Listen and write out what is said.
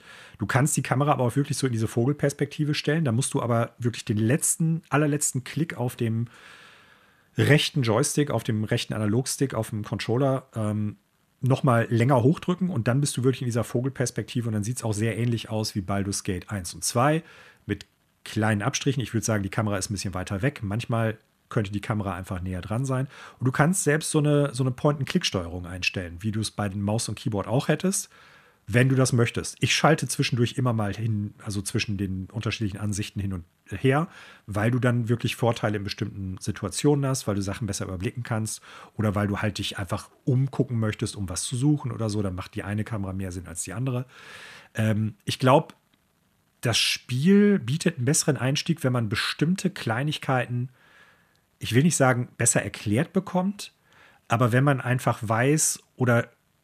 Du kannst die Kamera aber auch wirklich so in diese Vogelperspektive stellen. Da musst du aber wirklich den letzten, allerletzten Klick auf dem rechten Joystick, auf dem rechten Analogstick, auf dem Controller ähm, nochmal länger hochdrücken. Und dann bist du wirklich in dieser Vogelperspektive. Und dann sieht es auch sehr ähnlich aus wie Baldus Gate 1 und 2. Kleinen Abstrichen. Ich würde sagen, die Kamera ist ein bisschen weiter weg. Manchmal könnte die Kamera einfach näher dran sein. Und du kannst selbst so eine, so eine Point-and-Click-Steuerung einstellen, wie du es bei den Maus und Keyboard auch hättest, wenn du das möchtest. Ich schalte zwischendurch immer mal hin, also zwischen den unterschiedlichen Ansichten hin und her, weil du dann wirklich Vorteile in bestimmten Situationen hast, weil du Sachen besser überblicken kannst oder weil du halt dich einfach umgucken möchtest, um was zu suchen oder so, dann macht die eine Kamera mehr Sinn als die andere. Ich glaube, das Spiel bietet einen besseren Einstieg, wenn man bestimmte Kleinigkeiten, ich will nicht sagen, besser erklärt bekommt, aber wenn man einfach weiß oder